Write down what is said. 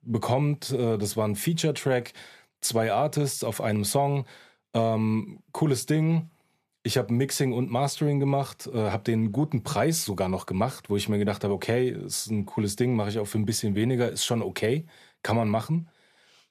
bekommt das war ein Feature Track zwei Artists auf einem Song ähm, cooles Ding ich habe Mixing und Mastering gemacht äh, habe den guten Preis sogar noch gemacht wo ich mir gedacht habe okay ist ein cooles Ding mache ich auch für ein bisschen weniger ist schon okay kann man machen